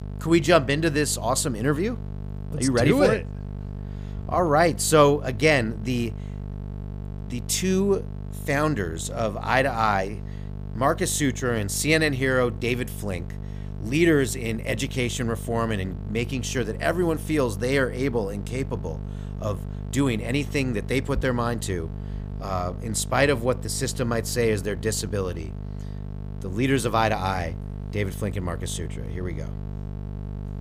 can we jump into this awesome interview are Let's you ready for it. it all right so again the the two founders of Eye to Eye, Marcus Sutra and CNN hero David Flink, leaders in education reform and in making sure that everyone feels they are able and capable of doing anything that they put their mind to, uh, in spite of what the system might say is their disability. The leaders of Eye to Eye, David Flink and Marcus Sutra. Here we go.